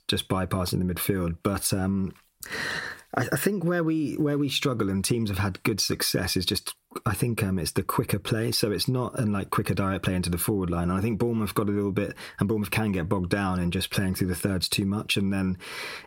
just bypassing the midfield, but. Um, I think where we where we struggle and teams have had good success is just I think um it's the quicker play so it's not and like quicker direct play into the forward line And I think Bournemouth got a little bit and Bournemouth can get bogged down in just playing through the thirds too much and then